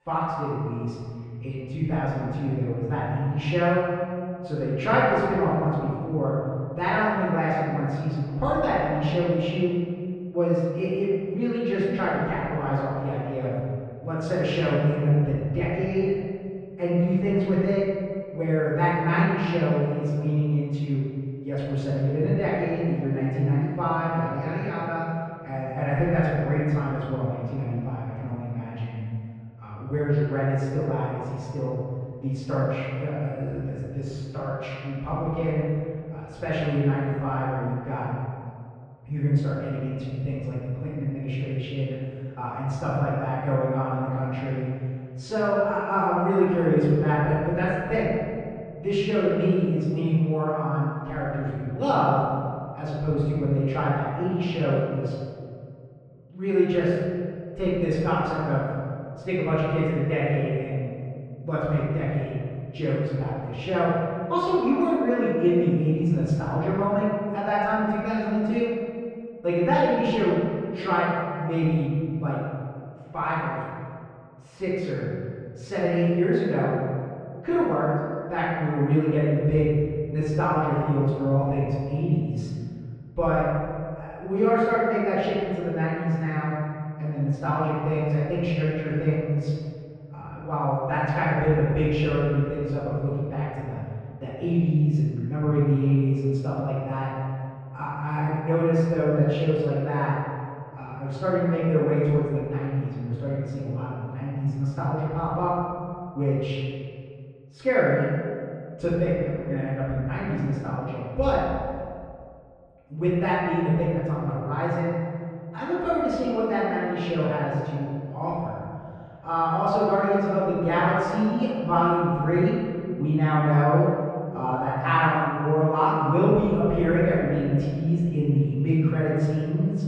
Fox did at least in 2002. There was that 80 show, so they tried the spinoff once before. That only lasted one season, but part of that 80 show issue was it, it really just tried to capitalize off the idea of let's set a show in the decade and do things with it. Where that 90 show is leaning into, yes, we're setting it in a decade, the year 1995, yada yada yada, and, and I think that's a great time as well. 1995, I can only imagine uh, where's Red is still at. Is he still the starch, uh, this, this starch Republican, uh, especially in '95, where you've got you're going to start getting into things like the Clinton administration uh, and stuff like that going on in the country. So I, I'm really curious with that, but but that's the thing. This show to me is leaning more on characters we love, as opposed to when they tried that '80s show. It was really just take this concept of stick a bunch of kids in a decade and let's make decade jokes about this show. Also, we weren't really in the '80s nostalgia moment at that time in 2002. Like, if that '80s show tried maybe like five or. Six or seven, eight years ago could have worked back when we were really getting the big nostalgia feels for all things 80s. But we are starting to make that shift into the 90s now and the nostalgic things. I think Stranger Things, uh, while that's kind of been the big show everybody thinks of, of looking back to the, the 80s and remembering the 80s and stuff like that, uh, I've noticed though that shows like that. Uh, are starting to make their way towards the 90s, and we're starting to see a lot of 90s nostalgia pop up, which scary to think that we're going to end up in 90s nostalgia. But with that being a thing that's on the horizon, I look forward to seeing what that 90s show has to offer. Uh, also, Guardians of the Galaxy Volume Three. We now know uh, that Adam Warlock will be appearing after being teased in the mid-credit scenes.